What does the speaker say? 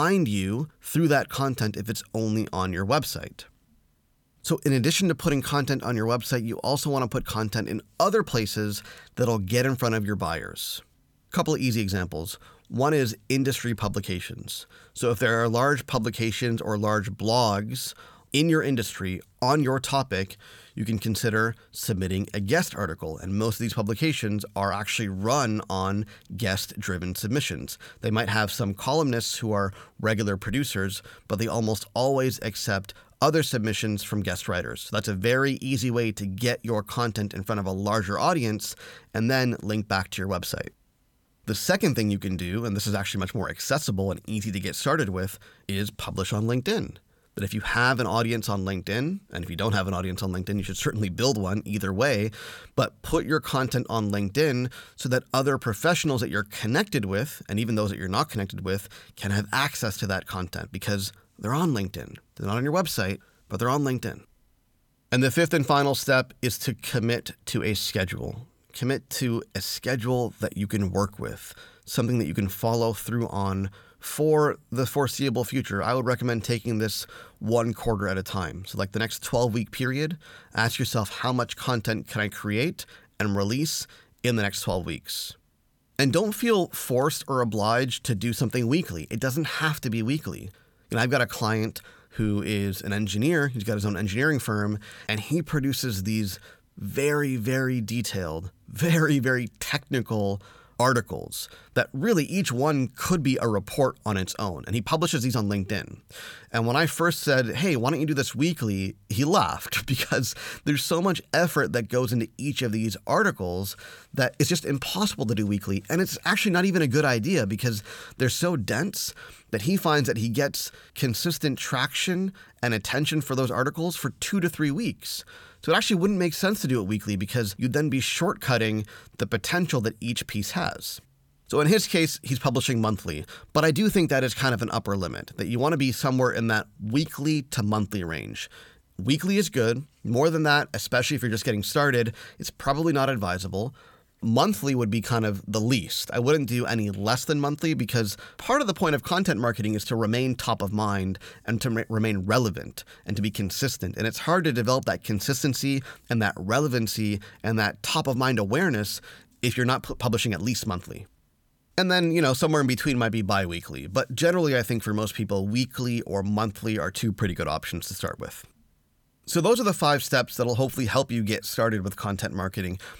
you through that content if it's only on your website. So, in addition to putting content on your website, you also wanna put content in other places that'll get in front of your buyers. A couple of easy examples one is industry publications. So if there are large publications or large blogs in your industry on your topic, you can consider submitting a guest article and most of these publications are actually run on guest-driven submissions. They might have some columnists who are regular producers, but they almost always accept other submissions from guest writers. So that's a very easy way to get your content in front of a larger audience and then link back to your website. The second thing you can do, and this is actually much more accessible and easy to get started with, is publish on LinkedIn. That if you have an audience on LinkedIn, and if you don't have an audience on LinkedIn, you should certainly build one either way, but put your content on LinkedIn so that other professionals that you're connected with, and even those that you're not connected with, can have access to that content because they're on LinkedIn. They're not on your website, but they're on LinkedIn. And the fifth and final step is to commit to a schedule. Commit to a schedule that you can work with, something that you can follow through on for the foreseeable future. I would recommend taking this one quarter at a time. So, like the next 12 week period, ask yourself how much content can I create and release in the next 12 weeks? And don't feel forced or obliged to do something weekly. It doesn't have to be weekly. And you know, I've got a client who is an engineer, he's got his own engineering firm, and he produces these. Very, very detailed, very, very technical articles that really each one could be a report on its own. And he publishes these on LinkedIn. And when I first said, hey, why don't you do this weekly? He laughed because there's so much effort that goes into each of these articles that it's just impossible to do weekly. And it's actually not even a good idea because they're so dense. That he finds that he gets consistent traction and attention for those articles for two to three weeks. So it actually wouldn't make sense to do it weekly because you'd then be shortcutting the potential that each piece has. So in his case, he's publishing monthly. But I do think that is kind of an upper limit, that you want to be somewhere in that weekly to monthly range. Weekly is good. More than that, especially if you're just getting started, it's probably not advisable. Monthly would be kind of the least. I wouldn't do any less than monthly because part of the point of content marketing is to remain top of mind and to remain relevant and to be consistent. And it's hard to develop that consistency and that relevancy and that top of mind awareness if you're not publishing at least monthly. And then, you know, somewhere in between might be bi weekly. But generally, I think for most people, weekly or monthly are two pretty good options to start with. So, those are the five steps that will hopefully help you get started with content marketing.